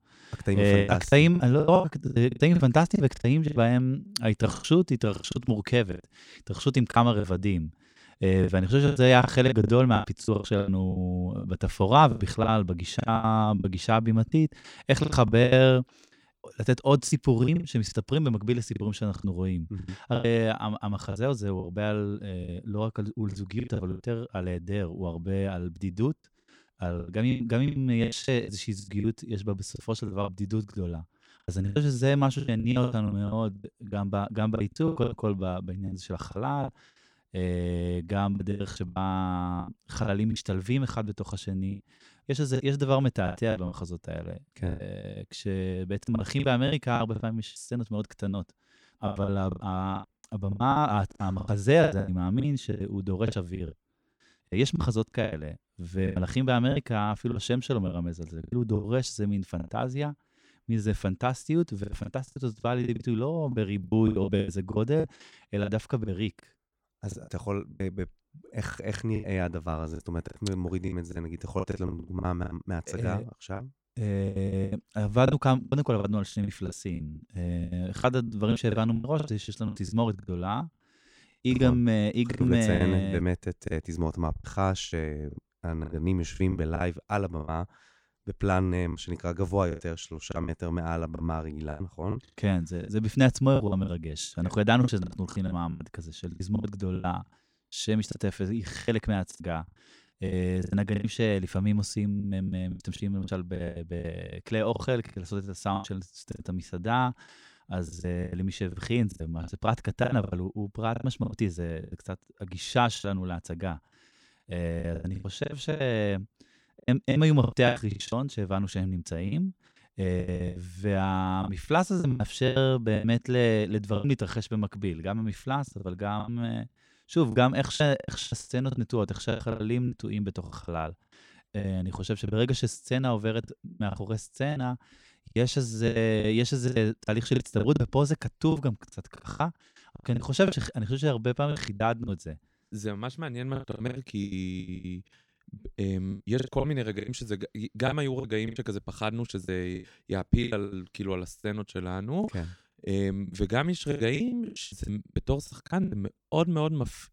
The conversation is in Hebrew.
הקטעים uh, פנטסטיים. הקטעים, לא רק, לא, זה קטעים פנטסטיים וקטעים שבהם ההתרחשות היא התרחשות מורכבת, התרחשות עם כמה רבדים. Uh, ואני חושב שזה היה חלק גדול מהפיצוח שלנו בתפאורה ובכלל, בגישה הבימתית, בגישה איך לחבר... לתת עוד סיפורים שמסתפרים במקביל לסיפורים שאנחנו רואים. Mm-hmm. הרי המחזה הזה הוא הרבה על, לא רק על, על זוגיות, אבל הוא יותר על היעדר, הוא הרבה על בדידות, על, גם, אם, גם אם יש איזושהי זוגיות, יש בה בסופו של דבר בדידות גדולה. אז אני חושב שזה משהו שהניע אותנו מאוד, גם, ב, גם בעיצוב, קודם כל בעניין הזה של החלל, גם בדרך שבה חללים משתלבים אחד בתוך השני. יש, איזה, יש דבר מתעתע במחזות האלה. כן. Uh, כשבעצם מלכים באמריקה, הרבה פעמים יש סצנות מאוד קטנות, אבל הבמה, המחזה הזה, אני מאמין שהוא דורש אוויר. Uh, יש מחזות כאלה, ומלכים באמריקה, אפילו השם שלו מרמז על זה, כאילו הוא דורש איזה מין פנטזיה, מאיזה פנטסטיות, והפנטסטיות הזאת באה לידי ביטוי לא בריבוי או באיזה גודל, אלא דווקא בריק. אז אתה יכול... איך נראה הדבר הזה? זאת אומרת, איך מורידים את זה? נגיד, אתה יכול לתת לנו דוגמה מההצגה עכשיו? עבדנו כמה, קודם כל עבדנו על שני מפלסים. אחד הדברים שהבנו מראש זה שיש לנו תזמורת גדולה. היא גם... חשוב לציין באמת את תזמורת המהפכה, שהנגנים יושבים בלייב על הבמה, בפלן מה שנקרא גבוה יותר, שלושה מטר מעל הבמה הרגילה, נכון? כן, זה בפני עצמו אירוע מרגש. אנחנו ידענו שאנחנו הולכים למעמד כזה של תזמורת גדולה. שמשתתף, היא חלק מההצגה. זה נגנים שלפעמים עושים, הם משתמשים למשל בכלי אוכל כדי לעשות את הסאונד של סטנט המסעדה. אז למי שהבחין, זה ממש פרט קטן, אבל הוא פרט משמעותי, זה, זה קצת הגישה שלנו להצגה. אז אני חושב שהם היו מפתח ראשון שהבנו שהם נמצאים, והמפלס הזה מאפשר באמת לדברים להתרחש במקביל, גם המפלס, אבל גם... שוב, גם איך, ש... איך שהסצנות נטועות, איך שהחללים נטועים בתוך החלל. אני חושב שברגע שסצנה עוברת מאחורי סצנה, יש איזה תהליך של הצטברות, ופה זה כתוב גם קצת ככה, רק אני, ש... אני חושב שהרבה פעמים חידדנו את זה. זה ממש מעניין מה שאתה אומר, כי יש כל מיני רגעים שזה, גם היו רגעים שכזה פחדנו שזה יעפיל על, כאילו, על הסצנות שלנו. כן. Um, וגם יש רגעים שזה בתור שחקן, זה מאוד מאוד